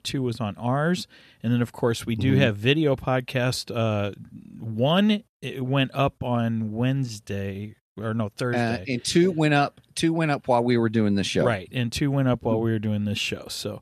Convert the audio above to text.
two was on ours and then of course we do have video podcast uh, one it went up on wednesday or no thursday uh, and two went up two went up while we were doing this show right and two went up while we were doing this show so